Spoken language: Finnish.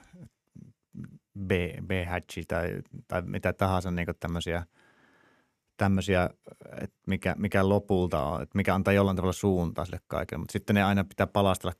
b, b tai, tai, mitä tahansa niin tämmöisiä, tämmöisiä että mikä, mikä lopulta on, että mikä antaa jollain tavalla suuntaa sille kaikille. Mutta sitten ne aina pitää palastella